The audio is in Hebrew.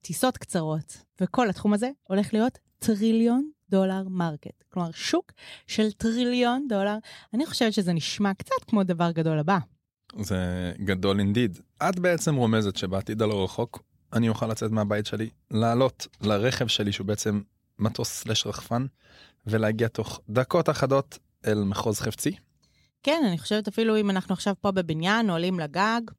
טיסות קצרות, וכל התחום הזה הולך להיות טריליון דולר מרקט. כלומר, שוק של טריליון דולר. אני חושבת שזה נשמע קצת כמו דבר גדול הבא. זה גדול אינדיד. את בעצם רומזת שבעתידה לא רחוק, אני אוכל לצאת מהבית שלי, לעלות לרכב שלי שהוא בעצם... מטוס סלש רחפן ולהגיע תוך דקות אחדות אל מחוז חפצי. כן אני חושבת אפילו אם אנחנו עכשיו פה בבניין עולים לגג